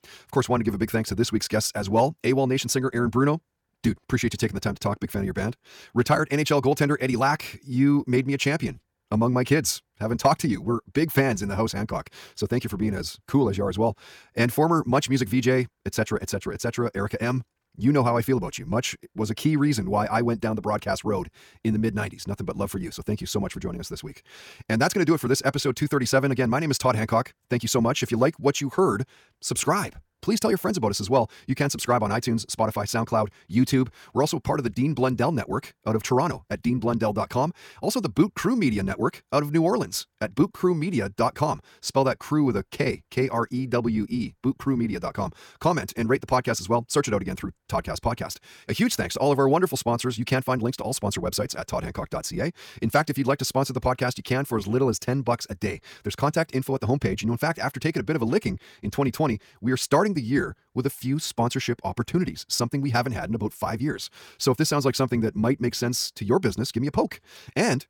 Of Course, wanted to give a big thanks to this week's guests as well. AWOL Nation singer Aaron Bruno, dude, appreciate you taking the time to talk. Big fan of your band. Retired NHL goaltender Eddie Lack, you made me a champion among my kids. Haven't talked to you. We're big fans in the house, Hancock. So thank you for being as cool as you are as well. And former Much Music VJ, etc., etc., etc., Erica M., you know how I feel about you. Much was a key reason why I went down the broadcast road in the mid 90s. Nothing but love for you. So, thank you so much for joining us this week. And that's going to do it for this episode 237. Again, my name is Todd Hancock. Thank you so much. If you like what you heard, subscribe. Please tell your friends about us as well. You can subscribe on iTunes, Spotify, SoundCloud, YouTube. We're also part of the Dean Blundell Network. Out of Toronto at Dean Blundell.com. Also, the Boot Crew Media Network out of New Orleans at bootcrewmedia.com. Spell that crew with a K, K R E W E, Boot Crew Media.com. Comment and rate the podcast as well. Search it out again through podcast podcast a huge thanks to all of our wonderful sponsors you can find links to all sponsor websites at toddhancock.ca in fact if you'd like to sponsor the podcast you can for as little as 10 bucks a day there's contact info at the homepage you know in fact after taking a bit of a licking in 2020 we are starting the year with a few sponsorship opportunities, something we haven't had in about five years. So, if this sounds like something that might make sense to your business, give me a poke. And